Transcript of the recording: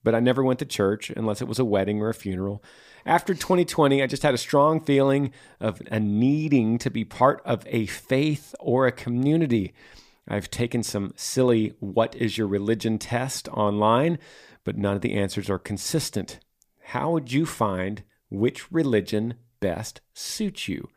but I never went to church unless it was a wedding or a funeral after 2020, i just had a strong feeling of a needing to be part of a faith or a community. i've taken some silly what is your religion test online, but none of the answers are consistent. how would you find which religion best suits you?